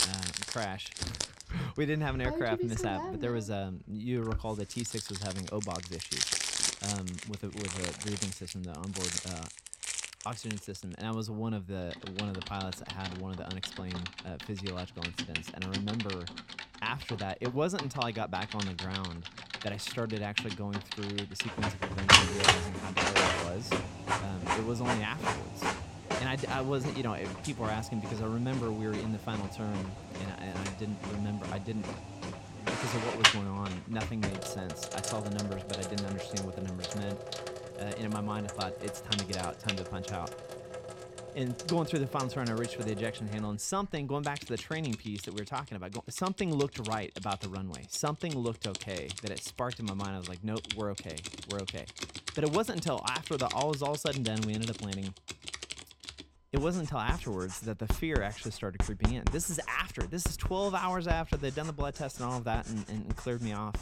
uh, crash. we didn't have an aircraft mishap, but there was a. Um, you recall the T six was having OBOGS issues, um, with a, with a breathing system, the onboard uh, oxygen system, and I was one of the one of the pilots that had one of the unexplained uh, physiological incidents. And I remember, after that, it wasn't until I got back on the ground. That I started actually going through the sequence of events and realizing how dire it was. Um, it was only afterwards. And I, I wasn't, you know, it, people are asking because I remember we were in the final turn and, and I didn't remember, I didn't, because of what was going on, nothing made sense. I saw the numbers, but I didn't understand what the numbers meant. Uh, and in my mind, I thought, it's time to get out, time to punch out. And going through the final turn, I reached for the ejection handle, and something going back to the training piece that we were talking about. Going, something looked right about the runway. Something looked okay that it sparked in my mind. I was like, "No, we're okay, we're okay." But it wasn't until after the all was all said and done, we ended up landing. It wasn't until afterwards that the fear actually started creeping in. This is after. This is twelve hours after they'd done the blood test and all of that and, and cleared me off.